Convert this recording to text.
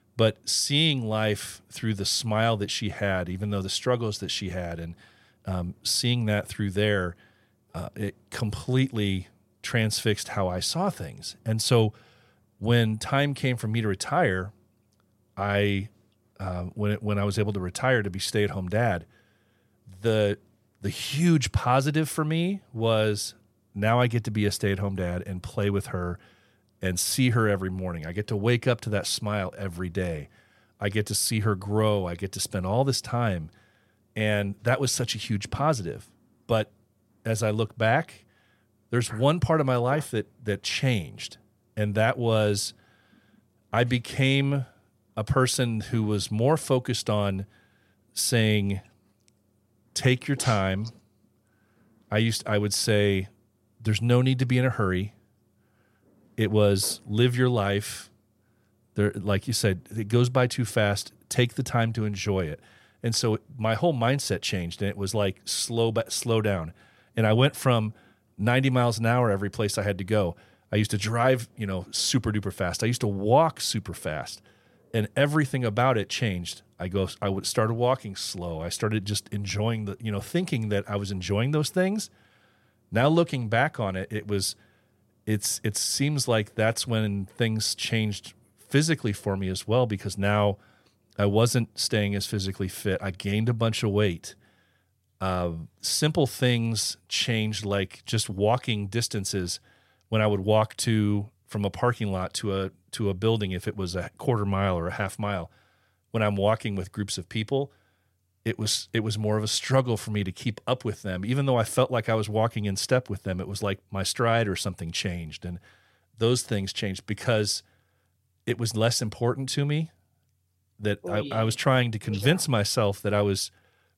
But seeing life through the smile that she had, even though the struggles that she had and um, seeing that through there, uh, it completely transfixed how I saw things and so when time came for me to retire i uh, when it, when I was able to retire to be stay at home dad, the the huge positive for me was now I get to be a stay at home dad and play with her and see her every morning. I get to wake up to that smile every day. I get to see her grow. I get to spend all this time, and that was such a huge positive. But as I look back, there's one part of my life that that changed, and that was I became. A person who was more focused on saying, "Take your time." I used I would say, "There's no need to be in a hurry." It was live your life. There, like you said, it goes by too fast. Take the time to enjoy it. And so my whole mindset changed, and it was like slow, but slow down. And I went from ninety miles an hour every place I had to go. I used to drive, you know, super duper fast. I used to walk super fast. And everything about it changed. I go. I would started walking slow. I started just enjoying the, you know, thinking that I was enjoying those things. Now looking back on it, it was. It's. It seems like that's when things changed physically for me as well. Because now I wasn't staying as physically fit. I gained a bunch of weight. Uh, simple things changed, like just walking distances. When I would walk to from a parking lot to a. To a building, if it was a quarter mile or a half mile, when I'm walking with groups of people, it was it was more of a struggle for me to keep up with them. Even though I felt like I was walking in step with them, it was like my stride or something changed. And those things changed because it was less important to me that oh, yeah. I, I was trying to convince yeah. myself that I was